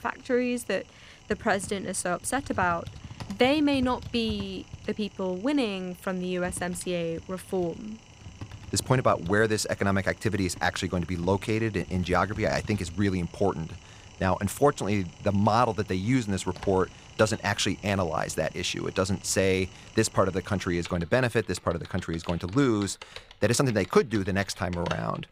that the president is so upset about, they may not be the people winning from the USMCA reform this point about where this economic activity is actually going to be located in, in geography i think is really important now unfortunately the model that they use in this report doesn't actually analyze that issue it doesn't say this part of the country is going to benefit this part of the country is going to lose that is something they could do the next time around